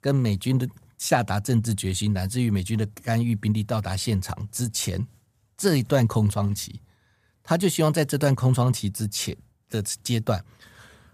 跟美军的下达政治决心，乃至于美军的干预兵力到达现场之前，这一段空窗期，他就希望在这段空窗期之前的阶段